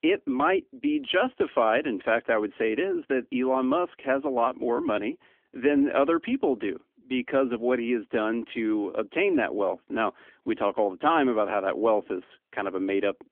it might be justified, in fact, I would say it is, that Elon Musk has a lot more money than other people do because of what he has done to obtain that wealth. Now, we talk all the time about how that wealth is kind of a made up